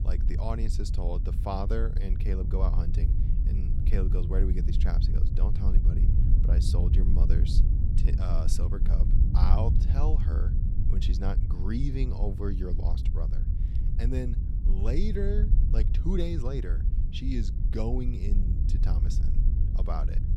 like the audience is told, the father and Caleb go out hunting. And Caleb goes, Where do we get these traps? He goes, Don't tell anybody, but I sold your mother's t- uh, silver cup. I'll tell her when she's not grieving over your lost brother. And then later, like two days later, she is going into Thomason about it.